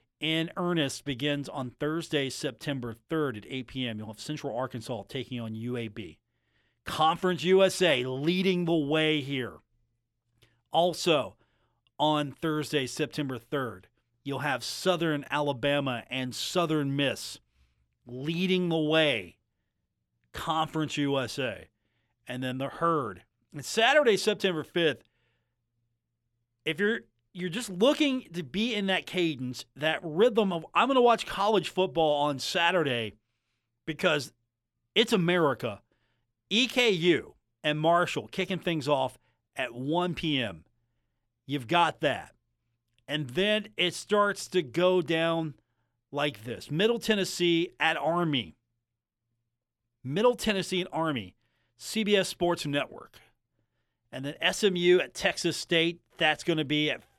in earnest begins on Thursday, September 3rd at 8 p.m. You'll have Central Arkansas taking on UAB. Conference USA leading the way here. Also on Thursday, September 3rd, you'll have Southern Alabama and Southern Miss leading the way conference USA and then the herd and Saturday September 5th if you're you're just looking to be in that Cadence that rhythm of I'm gonna watch college football on Saturday because it's America EKU and Marshall kicking things off at 1 p.m you've got that and then it starts to go down like this middle Tennessee at Army middle tennessee and army, cbs sports network. and then smu at texas state, that's going to be at